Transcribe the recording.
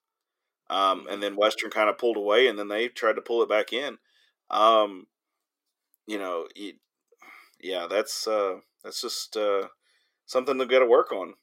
Um, mm-hmm. and then Western kind of pulled away and then they tried to pull it back in. Um, you know, it, yeah, that's, uh, that's just, uh, something to got to work on.